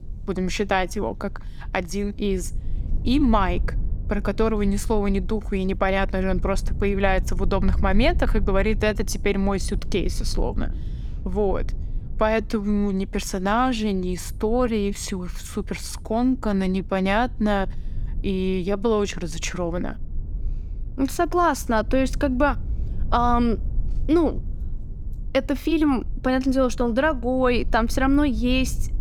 будем считать его как один из, и Майк, про которого ни слова, ни духу, и непонятно, что он просто появляется в удобных моментах и говорит, это теперь мой сюткейс, условно. Вот. Поэтому ни персонажи, ни истории, все супер скомкано, непонятно. И я была очень разочарована. Согласна, то есть как бы, эм, ну, это фильм, понятное дело, что он дорогой, там все равно